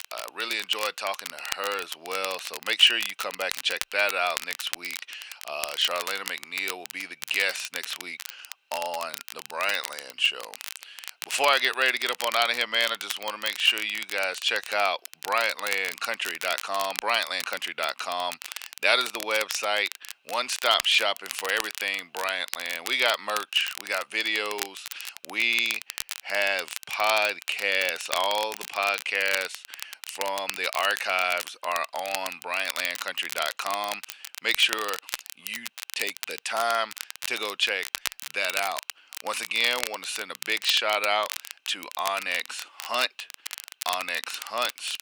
I really enjoyed talking to her as well so make sure you come back and check that out next week uh, Charlena McNeil will be the guest next week on the Bryantland show. Before I get ready to get up on out of here, man, I just want to make sure you guys check out bryantlandcountry.com, bryantlandcountry.com. That is the website, one-stop shopping for everything Bryantland. We got merch, we got videos, we have podcasts, all the podcasts from the archives are on bryantlandcountry.com. Make sure you take the time to go check that out once again want to send a big shout out to onyx hunt onyx hunt